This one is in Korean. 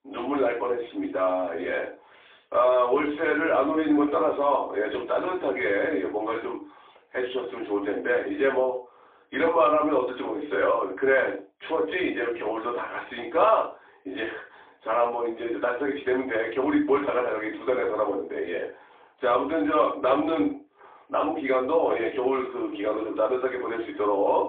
눈물 날 뻔했습니다. 예. 아, 월세를 안 올리는 걸 떠나서, 예, 좀 따뜻하게, 예, 뭔가를 좀 해주셨으면 좋을 텐데, 이제 뭐, 이런 말 하면 어떨지 모르겠어요. 그래, 추웠지? 이제 겨울도 다 갔으니까, 이제, 잘한 번, 이제 따뜻하게 지내면 돼. 겨울이 뭘 다가, 다가긴 두 달에 더 남았는데, 예. 자, 아무튼, 저, 남는, 남은 기간도, 예, 겨울 그 기간도 좀 따뜻하게 보낼 수 있도록,